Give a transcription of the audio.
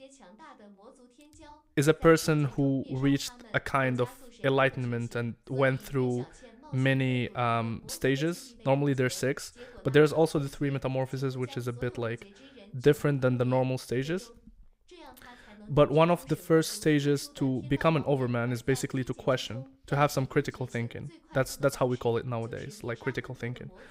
is a person who reached a kind of enlightenment and went through many um stages normally there's six but there's also the three metamorphoses which is a bit like different than the normal stages but one of the first stages to become an overman is basically to question to have some critical thinking that's that's how we call it nowadays like critical thinking